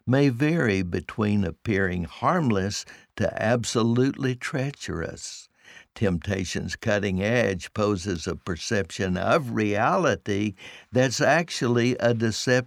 may vary between appearing harmless to absolutely treacherous Temptation's cutting edge poses a perception of reality that's actually a